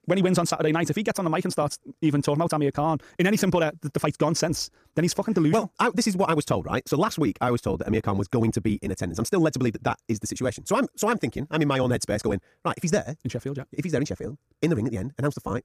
when he wins on Saturday night, if he gets on the mic and starts even talking about Amir Khan in anything but a, the, the fight's gone since, then he's fucking delusional. Well, I, this is what I was told, right? So last week, I was told that Amir Khan was going to be in attendance. I'm still led to believe that that is the situation. So I'm, so I'm thinking, I'm in my own headspace going, right, if he's there. In Sheffield, yeah. If he's there in Sheffield, in the ring at the end, announce the fight,